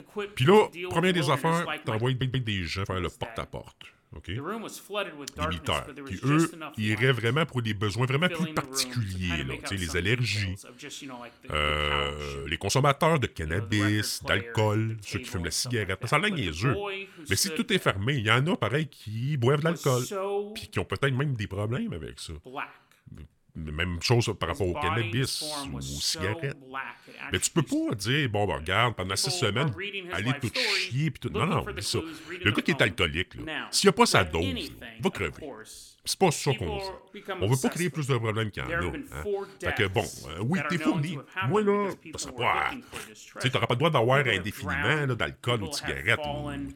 Puis là, première des affaires, tu des gens faire le porte-à-porte, OK? Des militaires, qui, eux, iraient vraiment pour des besoins vraiment plus particuliers, là, tu sais, les allergies. Euh, les consommateurs de cannabis, d'alcool, ceux qui fument la cigarette, ben ça l'aigne les yeux. Mais si tout est fermé, il y en a pareil qui boivent de l'alcool puis qui ont peut-être même des problèmes avec ça. Même chose par rapport au cannabis ou aux cigarettes. Mais tu peux pas dire, bon, ben regarde, pendant six semaines, aller tout chier. Tout... Non, non, oublie ça. Le gars qui est alcoolique, s'il n'y a pas sa dose, là, il va crever. Pis c'est pas ça qu'on veut. On veut pas créer plus de problèmes qu'il y en a. Hein? Fait que bon, euh, oui, t'es fourni. Moi, là, tu tu n'auras pas le droit d'avoir indéfiniment là, d'alcool ou de cigarettes ou